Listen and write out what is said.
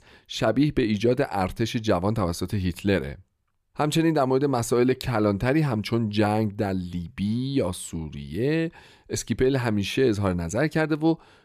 شبیه به ایجاد ارتش جوان توسط هیتلره همچنین در مورد مسائل کلانتری همچون جنگ در لیبی یا سوریه اسکیپل همیشه اظهار نظر کرده و